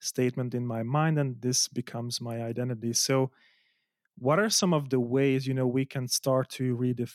statement in my mind and this becomes my identity so what are some of the ways you know we can start to